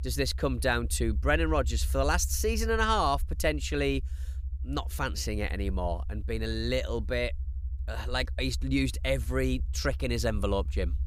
Does this come down to Brennan Rogers for the last season and a half potentially not fancying it anymore and being a little bit uh, like he's used every trick in his envelope, Jim?